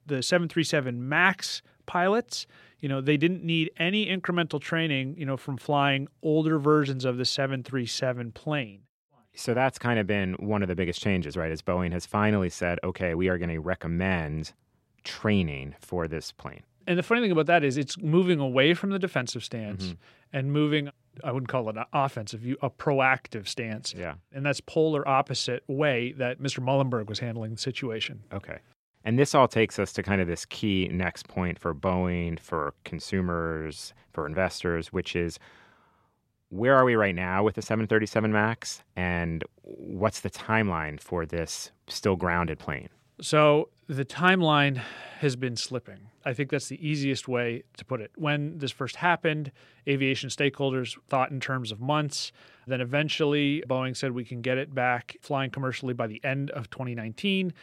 the 737 max pilots you know they didn't need any incremental training you know from flying older versions of the 737 plane so that's kind of been one of the biggest changes right as boeing has finally said okay we are going to recommend training for this plane and the funny thing about that is it's moving away from the defensive stance mm-hmm. and moving i wouldn't call it an offensive view, a proactive stance yeah. and that's polar opposite way that mr mullenberg was handling the situation okay and this all takes us to kind of this key next point for boeing for consumers for investors which is where are we right now with the 737 max and what's the timeline for this still grounded plane so the timeline has been slipping. I think that's the easiest way to put it. When this first happened, aviation stakeholders thought in terms of months. Then eventually, Boeing said we can get it back flying commercially by the end of